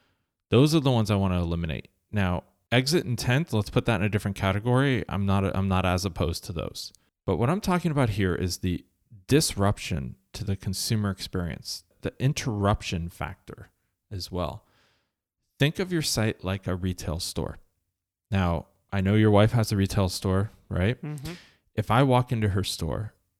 Those are the ones I want to eliminate. Now, exit intent, let's put that in a different category. I'm not I'm not as opposed to those. But what I'm talking about here is the Disruption to the consumer experience, the interruption factor as well. Think of your site like a retail store. Now, I know your wife has a retail store, right? Mm-hmm. If I walk into her store